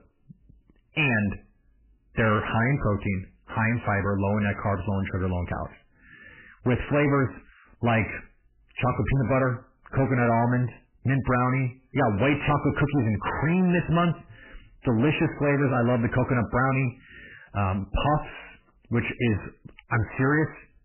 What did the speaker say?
and they're high in protein, high in fiber, low in net carbs, low in sugar, low in calories, with flavors like chocolate peanut butter, coconut almond, mint brownie. We got white chocolate cookies and cream this month. Delicious flavors. I love the coconut brownie um, puffs, which is I'm serious,